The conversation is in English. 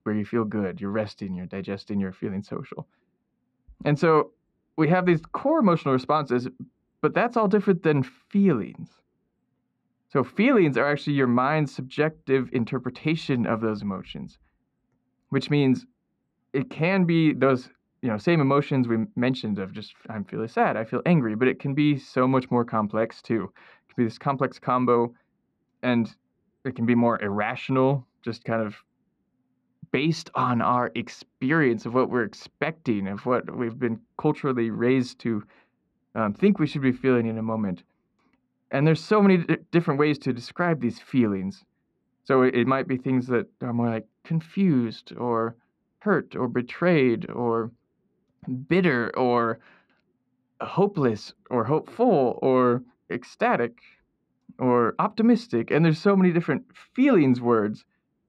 where you feel good you're resting you're digesting you're feeling social and so we have these core emotional responses but that's all different than feelings so feelings are actually your mind's subjective interpretation of those emotions which means it can be those you know same emotions we mentioned of just i'm feeling sad i feel angry but it can be so much more complex too it can be this complex combo and it can be more irrational just kind of Based on our experience of what we're expecting, of what we've been culturally raised to um, think we should be feeling in a moment. And there's so many d- different ways to describe these feelings. So it, it might be things that are more like confused or hurt or betrayed or bitter or hopeless or hopeful or ecstatic or optimistic. And there's so many different feelings words